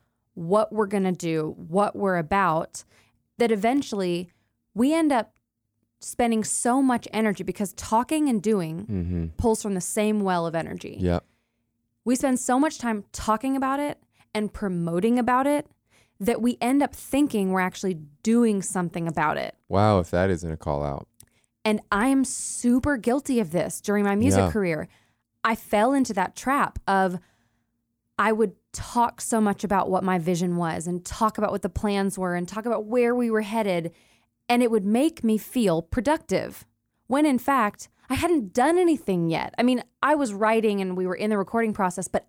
what we're going to do, what we're about that eventually we end up spending so much energy because talking and doing mm-hmm. pulls from the same well of energy. Yeah. We spend so much time talking about it and promoting about it that we end up thinking we're actually doing something about it. Wow, if that isn't a call out. And I'm super guilty of this during my music yep. career. I fell into that trap of I would talk so much about what my vision was and talk about what the plans were and talk about where we were headed and it would make me feel productive when in fact i hadn't done anything yet i mean i was writing and we were in the recording process but